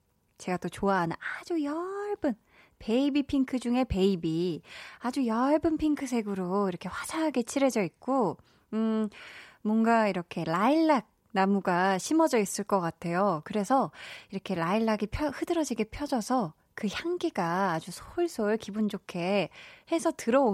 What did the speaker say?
제가 또 좋아하는 아주 얇은 베이비 핑크 중에 베이비 아주 얇은 핑크색으로 이렇게 화사하게 칠해져 있고 음~ 뭔가 이렇게 라일락 나무가 심어져 있을 것같아요 그래서 이렇게 라일락이 펴, 흐드러지게 펴져서 그 향기가 아주 솔솔 기분 좋게 해서